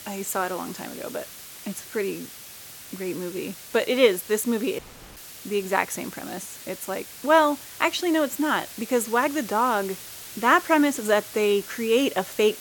saw it a long time ago, but it's a pretty great movie. But it is this movie the exact same premise. It's like, well, actually, no, it's not, because Wag the Dog—that premise is that they create a fake